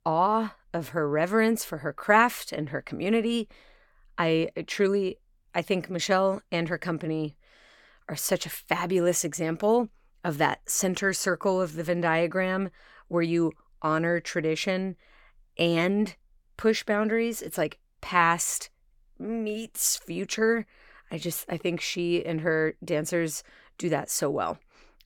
awe of her reverence for her craft and her community. I truly I think Michelle and her company are such a fabulous example of that center circle of the Venn diagram where you honor tradition and push boundaries. It's like past meets future. I just I think she and her dancers do that so well,